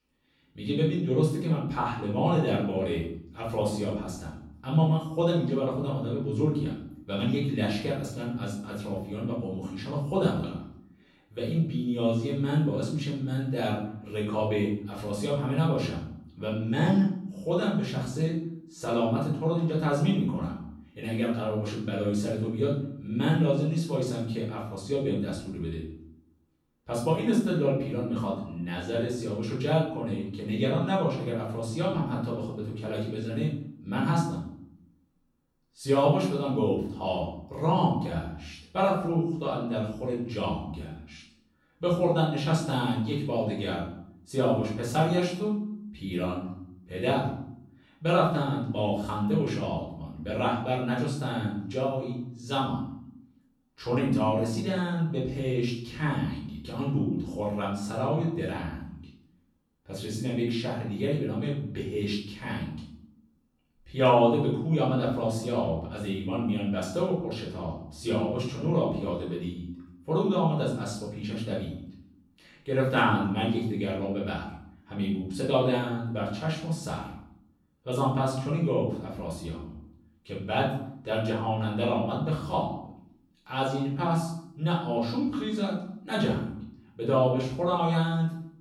میگه ببین درسته که من پهلوان درباره افراسیاب هستم اما من خودم اینجا برای خودم آدم بزرگیم و من یک لشکر اصلا از اطرافیان و قوم خودم دارم و این بینیازی من باعث میشه من در رکاب افراسیاب همه نباشم و من خودم به شخص سلامت تو رو اینجا تضمین میکنم این اگر قرار باشه بلایی سر تو بیاد من لازم نیست وایسم که افراسیاب بهم دستوری بده پس با این استدلال پیران میخواد نظر سیاوش رو جلب کنه که نگران نباش اگر افراسیاب هم حتی بخواد به تو کلکی بزنه من هستم. سیاوش بدان گفت ها رام گشت بر و اندر خور جام گشت. به خوردن نشستند یک بادگر سیاوش پسر گشت و پیران پدر. برفتند با خنده و شادمان به رهبر نجستند جایی زمان چون این تا رسیدند به پشت کنگ که آن بود خرم سرای درنگ پس رسیدن به یک شهر دیگری به نام بهشت کنگ پیاده به کوی آمد افراسیاب از ایوان میان بسته و پرشتاب سیاوش چنو را پیاده بدید فرود آمد از اسب و پیشش دوید گرفتند مر یک دگر را ببر بر همی بوسه دادند بر چشم و سر و آن پس چون گفت افراسیاب که بد در جهان اندر آمد به خواب از این پس نه آشوب خیزد نه جنگ به دابش خورایند